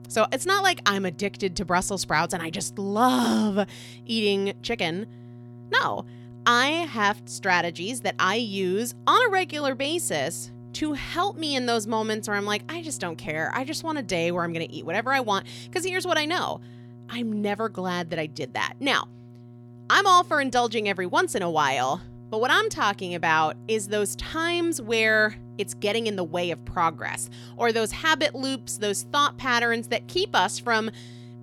So it's not like I'm addicted to Brussels sprouts and I just love eating chicken. No, I have strategies that I use on a regular basis to help me in those moments where I'm like, I just don't care. I just want a day where I'm going to eat whatever I want. Because here's what I know I'm never glad that I did that. Now, I'm all for indulging every once in a while, but what I'm talking about is those times where it's getting in the way of progress or those habit loops, those thought patterns that keep us from